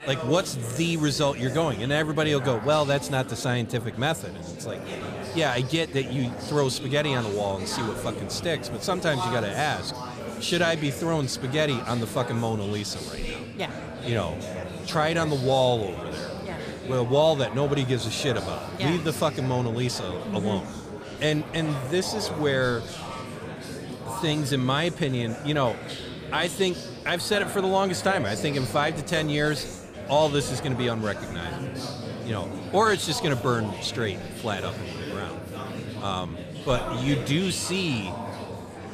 Like, what's the result you're going? And everybody will go, well, that's not the scientific method. And it's like, yeah, I get that you throw spaghetti on a wall and see what fucking sticks, but sometimes you got to ask should i be throwing spaghetti on the fucking mona lisa right now yeah you know yeah try it on the wall over there yeah with a wall that nobody gives a shit about yeah. leave the fucking mona lisa mm-hmm. alone and and this is where things in my opinion you know i think i've said it for the longest time i think in five to ten years all this is going to be unrecognizable yeah. you know or it's just going to burn straight flat up into the ground um, but you do see